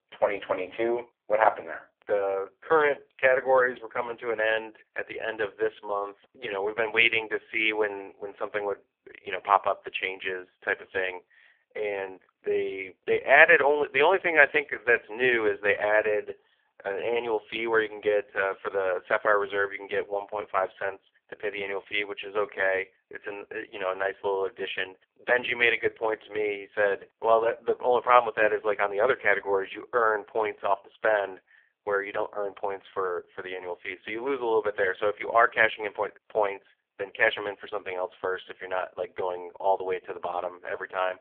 what happened there the current categories were coming to an end at the end of this month you know we've been waiting to see when when something would you know pop up the changes type of thing and they they added only the only thing i think that's new is they added an annual fee where you can get uh, for the Sapphire Reserve, you can get 1.5 cents to pay the annual fee, which is okay. It's a you know a nice little addition. Benji made a good point to me. He said, "Well, that, the only problem with that is like on the other categories, you earn points off the spend, where you don't earn points for, for the annual fee, so you lose a little bit there. So if you are cashing in point, points, then cash them in for something else first. If you're not like going all the way to the bottom every time,